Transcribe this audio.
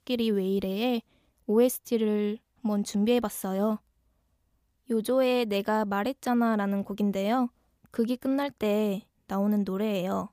왜 이래의 OST를 뭔 준비해 봤어요. 요조의 내가 말했잖아 라는 곡인데요. 극이 끝날 때 나오는 노래예요.